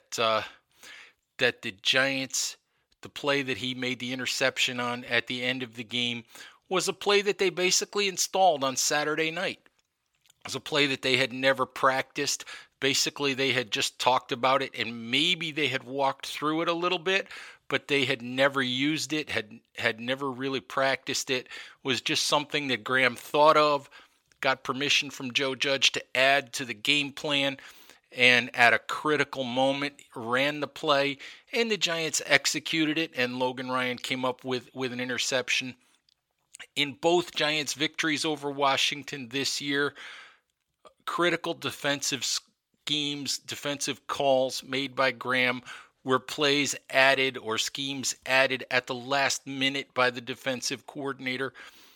uh that the Giants, the play that he made the interception on at the end of the game was a play that they basically installed on Saturday night. It was a play that they had never practiced. Basically, they had just talked about it and maybe they had walked through it a little bit, but they had never used it, had had never really practiced it. it was just something that Graham thought of got permission from joe judge to add to the game plan and at a critical moment ran the play and the giants executed it and logan ryan came up with, with an interception in both giants victories over washington this year critical defensive schemes defensive calls made by graham were plays added or schemes added at the last minute by the defensive coordinator